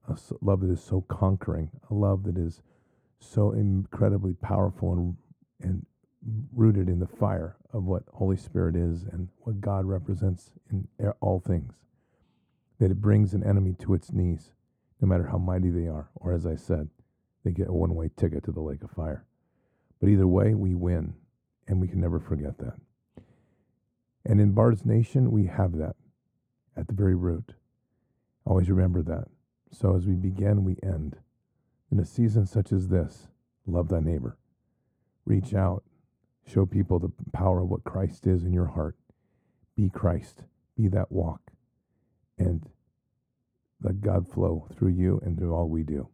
a love that is so conquering, a love that is. So incredibly powerful and, and rooted in the fire of what Holy Spirit is and what God represents in all things, that it brings an enemy to its knees, no matter how mighty they are. Or as I said, they get a one way ticket to the lake of fire. But either way, we win, and we can never forget that. And in Bard's Nation, we have that at the very root. Always remember that. So as we begin, we end. In a season such as this, love thy neighbor. Reach out, show people the power of what Christ is in your heart. Be Christ, be that walk, and let God flow through you and through all we do.